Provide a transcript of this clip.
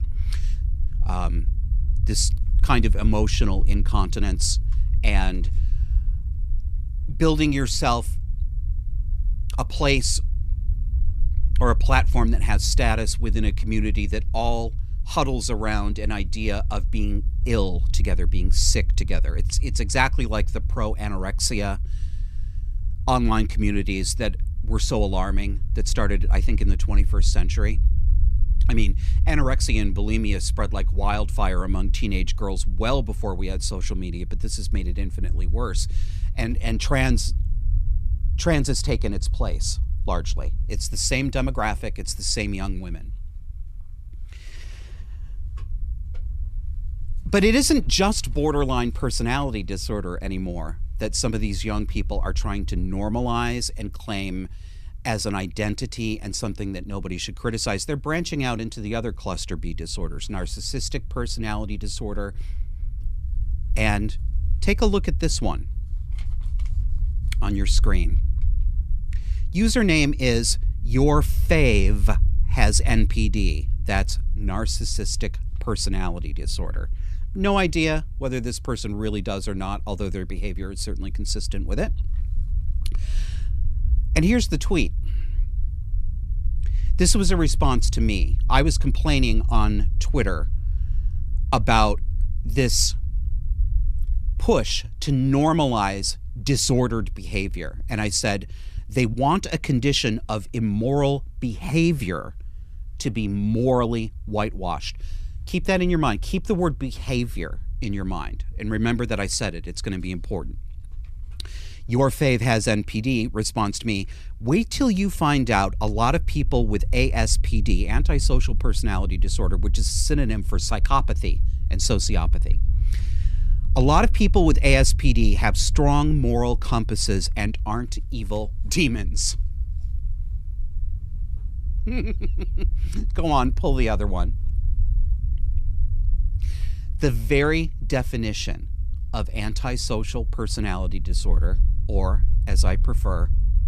Um, this kind of emotional incontinence and building yourself a place or a platform that has status within a community that all huddles around an idea of being ill together being sick together it's, it's exactly like the pro-anorexia online communities that were so alarming that started i think in the 21st century i mean anorexia and bulimia spread like wildfire among teenage girls well before we had social media but this has made it infinitely worse and, and trans trans has taken its place largely it's the same demographic it's the same young women But it isn't just borderline personality disorder anymore that some of these young people are trying to normalize and claim as an identity and something that nobody should criticize. They're branching out into the other cluster B disorders, narcissistic personality disorder. And take a look at this one on your screen. Username is your fave has NPD. That's narcissistic personality disorder. No idea whether this person really does or not, although their behavior is certainly consistent with it. And here's the tweet. This was a response to me. I was complaining on Twitter about this push to normalize disordered behavior. And I said, they want a condition of immoral behavior to be morally whitewashed. Keep that in your mind. Keep the word behavior in your mind. And remember that I said it. It's going to be important. Your fave has NPD. Response to me wait till you find out a lot of people with ASPD, antisocial personality disorder, which is a synonym for psychopathy and sociopathy. A lot of people with ASPD have strong moral compasses and aren't evil demons. Go on, pull the other one. The very definition of antisocial personality disorder, or as I prefer,